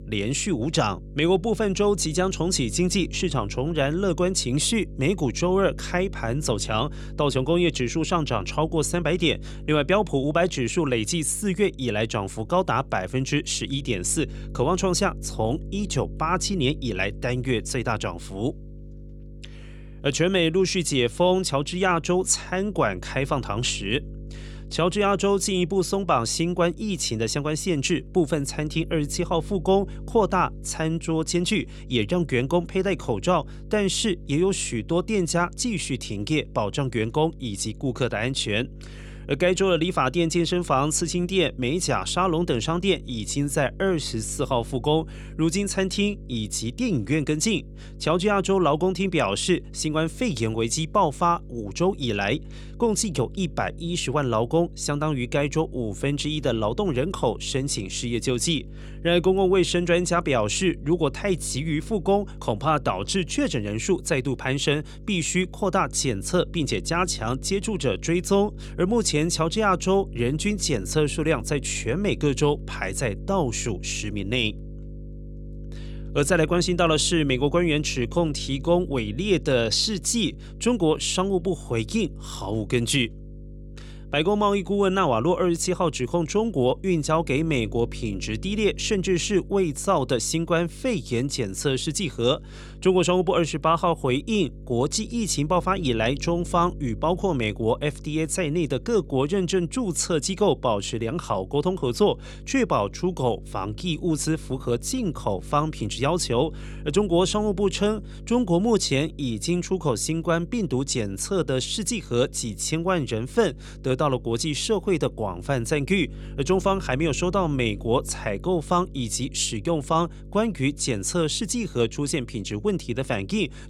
连续五涨。美国部分州即将重启经济，市场重燃乐观情绪。美股周二开盘走强，道琼工业指数上涨超过三百点。另外，标普五百指数累计四月以来涨幅高达百分之十一点四，可望创下从一九八七年以来单月最大涨幅。而全美陆续解封，乔治亚州餐馆开放堂食。乔治亚州进一步松绑新冠疫情的相关限制，部分餐厅二十七号复工，扩大餐桌间距，也让员工佩戴口罩。但是，也有许多店家继续停业，保障员工以及顾客的安全。而该州的理发店、健身房、刺青店、美甲沙龙等商店已经在二十四号复工，如今餐厅以及电影院跟进。乔治亚州劳工厅表示，新冠肺炎危机爆发五周以来，共计有一百一十万劳工，相当于该州五分之一的劳动人口申请失业救济。然而，公共卫生专家表示，如果太急于复工，恐怕导致确诊人数再度攀升，必须扩大检测，并且加强接触者追踪。而目前，前乔治亚州人均检测数量在全美各州排在倒数十名内，而再来关心到了是美国官员指控提供伪劣的试剂，中国商务部回应毫无根据。白宫贸易顾问纳瓦洛二十七号指控中国运交给美国品质低劣，甚至是伪造的新冠肺炎检测试剂盒。中国商务部二十八号回应：，国际疫情爆发以来，中方与包括美国 FDA 在内的各国认证注册机构保持良好沟通合作，确保出口防疫物资符合进口方品质要求。而中国商务部称，中国目前已经出口新冠病毒检测的试剂盒几千万人份，到了国际社会的广泛赞誉，而中方还没有收到美国采购方以及使用方关于检测试剂盒出现品质问题的反应